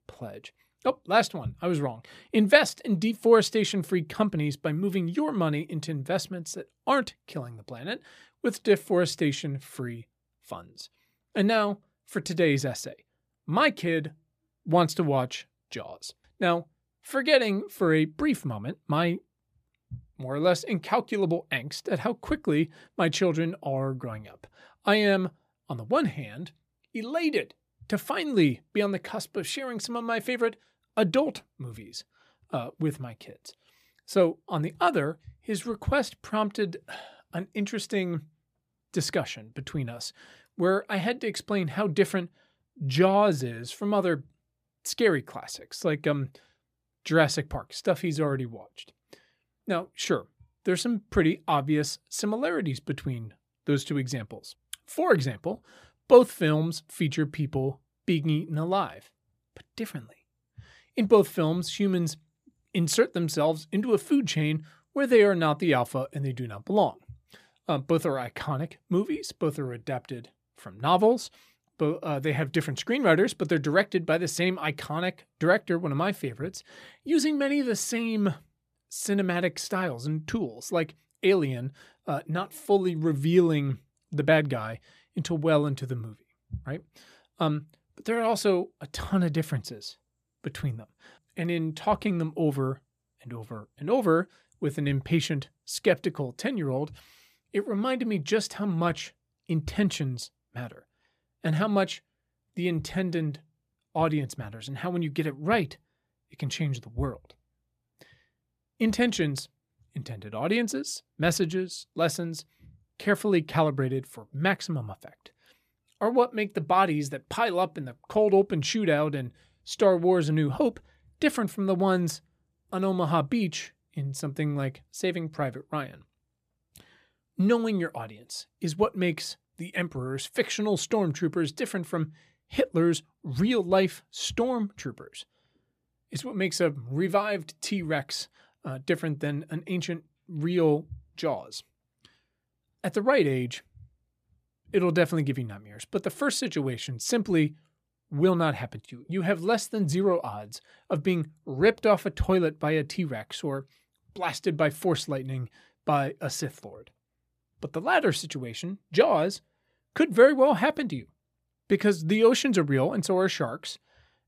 Pledge. Oh, last one. I was wrong. Invest in deforestation free companies by moving your money into investments that aren't killing the planet with deforestation free funds. And now for today's essay My Kid Wants to Watch Jaws. Now, forgetting for a brief moment my more or less incalculable angst at how quickly my children are growing up, I am, on the one hand, elated to finally be on the cusp of sharing some of my favorite adult movies uh, with my kids. So on the other, his request prompted an interesting discussion between us where I had to explain how different Jaws is from other scary classics like um, Jurassic Park stuff he's already watched. Now sure, there's some pretty obvious similarities between those two examples. For example, both films feature people being eaten alive, but differently. In both films, humans insert themselves into a food chain where they are not the alpha and they do not belong. Uh, both are iconic movies. Both are adapted from novels. Bo- uh, they have different screenwriters, but they're directed by the same iconic director, one of my favorites, using many of the same cinematic styles and tools, like Alien, uh, not fully revealing the bad guy until well into the movie, right? Um, but there are also a ton of differences. Between them. And in talking them over and over and over with an impatient, skeptical 10 year old, it reminded me just how much intentions matter and how much the intended audience matters and how, when you get it right, it can change the world. Intentions, intended audiences, messages, lessons, carefully calibrated for maximum effect, are what make the bodies that pile up in the cold open shootout and Star Wars A New Hope, different from the ones on Omaha Beach in something like Saving Private Ryan. Knowing your audience is what makes the Emperor's fictional stormtroopers different from Hitler's real life stormtroopers. It's what makes a revived T Rex uh, different than an ancient real Jaws. At the right age, it'll definitely give you nightmares, but the first situation simply Will not happen to you. You have less than zero odds of being ripped off a toilet by a T Rex or blasted by force lightning by a Sith Lord. But the latter situation, Jaws, could very well happen to you because the oceans are real and so are sharks.